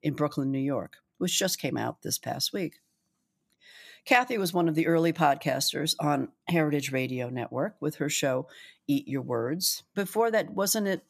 in Brooklyn, New York, which just came out this past week. Kathy was one of the early podcasters on Heritage Radio Network with her show Eat Your Words. Before that, wasn't it